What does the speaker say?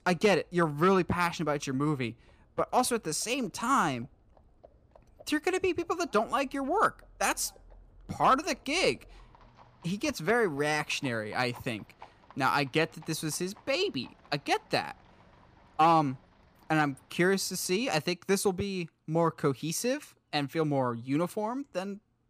I get it. You're really passionate about your movie, but also at the same time, there're going to be people that don't like your work. That's part of the gig. He gets very reactionary, I think. Now, I get that this was his baby. I get that. Um, and I'm curious to see. I think this will be more cohesive and feel more uniform than